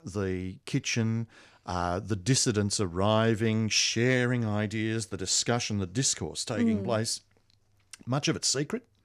the kitchen, uh, the dissidents arriving, sharing ideas, the discussion, the discourse taking mm. place. Much of it's secret.